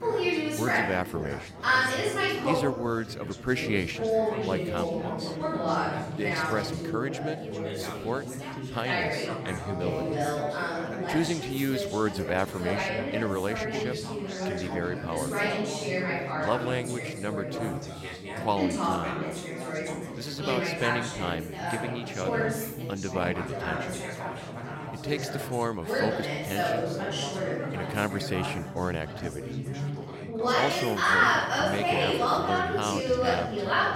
words of affirmation. These are words of appreciation like compliments. They express encouragement, support, kindness, and humility. Choosing to use words of affirmation in a relationship can be very powerful. Love language number two, quality time. This is about spending time giving each other undivided attention. It takes the form of focused attention. In a conversation or an activity, it's also important to make an effort to learn how to have